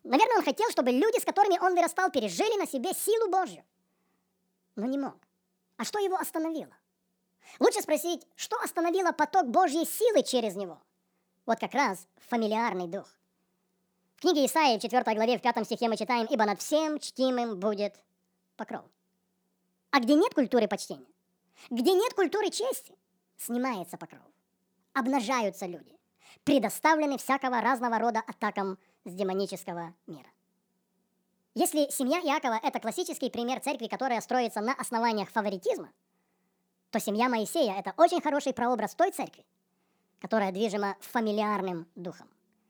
Наверное, он хотел, чтобы люди, с которыми он вырастал, пережили на себе силу Божью, но не мог. А что его остановило? Лучше спросить, что остановило поток Божьей силы через него? Вот как раз фамилиарный дух. В книге Исаии, в 4 главе, в 5 стихе мы читаем, «Ибо над всем чтимым будет покров». А где нет культуры почтения, где нет культуры чести, снимается покров, обнажаются люди, предоставлены всякого разного рода атакам с демонического мира. Если семья Иакова это классический пример церкви, которая строится на основаниях фаворитизма, то семья Моисея это очень хороший прообраз той церкви которая движима фамильярным духом.